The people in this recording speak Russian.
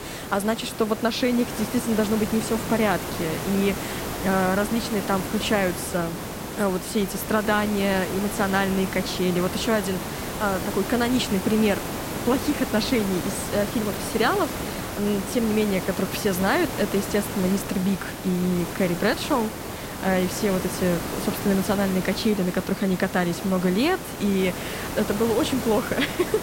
А значит, что в отношениях действительно должно быть не все в порядке. И э, различные там включаются э, вот все эти страдания, эмоциональные качели. Вот еще один э, такой каноничный пример плохих отношений из э, фильмов и сериалов, тем не менее, которых все знают. Это, естественно, мистер Биг и Кэрри Брэдшоу». Э, и все вот эти, собственно, эмоциональные качели, на которых они катались много лет. И это было очень плохо.